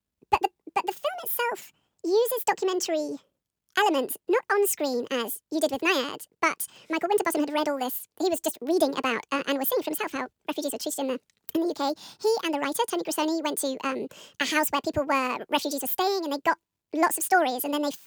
But the but the film itself uses documentary elements not on screen as you did with NIAID but Michael Winterbottom had read all this he was just reading about uh, and was seeing for himself how refugees were treated in the in the UK he and the writer Tony Grisoni went to um, a house where people were refugees were staying and they got lots of stories and then they